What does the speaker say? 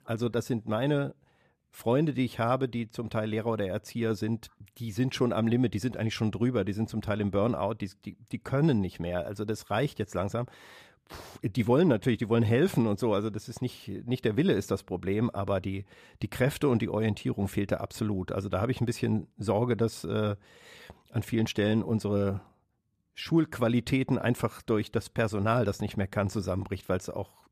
Also, das sind meine Freunde, die ich habe, die zum Teil Lehrer oder Erzieher sind, die sind schon am Limit, die sind eigentlich schon drüber, die sind zum Teil im Burnout, die, die, die können nicht mehr. Also das reicht jetzt langsam. Die wollen natürlich, die wollen helfen und so. Also, das ist nicht, nicht der Wille ist das Problem, aber die, die Kräfte und die Orientierung fehlt da absolut. Also, da habe ich ein bisschen Sorge, dass äh, an vielen Stellen unsere Schulqualitäten einfach durch das Personal, das nicht mehr kann, zusammenbricht, weil es auch